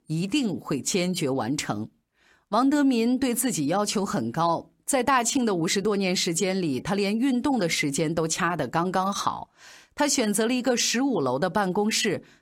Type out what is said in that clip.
一定会坚决完成。王德民对自己要求很高，在大庆的五十多年时间里，他连运动的时间都掐得刚刚好。他选择了一个十五楼的办公室